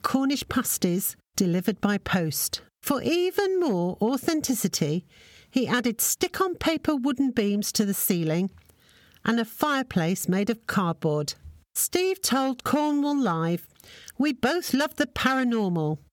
Cornish pasties delivered by post. For even more authenticity, he added stick on paper wooden beams to the ceiling and a fireplace made of cardboard. Steve told Cornwall Live, We both love the paranormal,